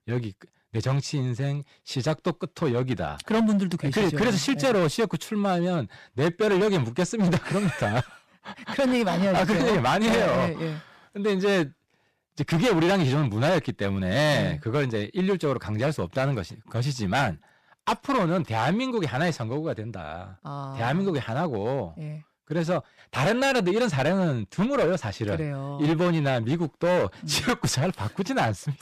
여기 내 정치인 생 시작도 끝도 여기다. 그런 분들도 네, 계시죠. 그, 그래서 실제로 네. 시역구 출마하면 내 뼈를 여기에 묻겠습니다. 그런다. 그런 얘기 많이 해요. 아, 그런 얘기 많이 어? 해요. 그런데 네, 네, 네. 이제. 그게 우리 당의 기존 문화였기 때문에 네. 그걸 이제 일률적으로 강제할 수 없다는 것이 지만 앞으로는 대한민국이 하나의 선거구가 된다 아. 대한민국이 하나고 네. 그래서 다른 나라도 이런 사례는 드물어요 사실은 그래요. 일본이나 미국도 지역구 잘바꾸지